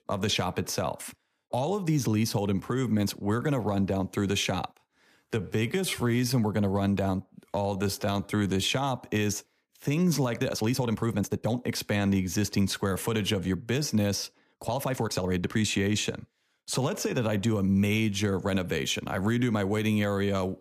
of the shop itself. All of these leasehold improvements, we're going to run down through the shop. The biggest reason we're going to run down all this down through the shop is things like this, leasehold improvements that don't expand the existing square footage of your business qualify for accelerated depreciation. So let's say that I do a major renovation. I redo my waiting area.